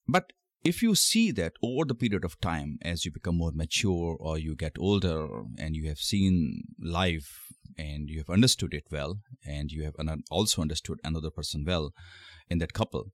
but if you see that over the period of time as you become more mature or you get older and you have seen life and you have understood it well and you have also understood another person well in that couple